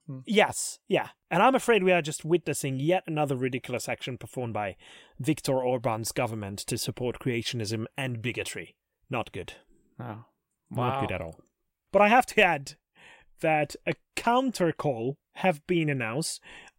Yes, yeah. And I'm afraid we are just witnessing yet another ridiculous action performed by Viktor Orban's government to support creationism and bigotry. Not good. Oh. not wow. good at all. But I have to add that a counter call have been announced